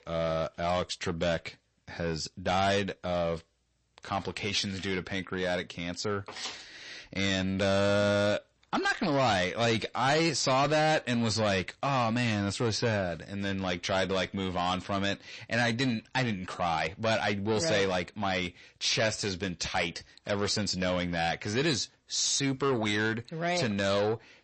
uh, Alex Trebek has died of complications due to pancreatic cancer. And, uh... I'm not going to lie. Like I saw that and was like, "Oh man, that's really sad." And then like tried to like move on from it. And I didn't I didn't cry, but I will right. say like my chest has been tight ever since knowing that cuz it is super weird right. to know